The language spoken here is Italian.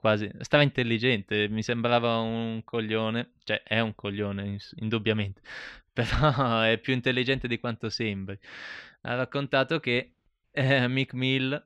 stava intelligente, mi sembrava un coglione, cioè è un coglione indubbiamente, però è più intelligente di quanto sembri. Ha raccontato che eh, Mick Mill,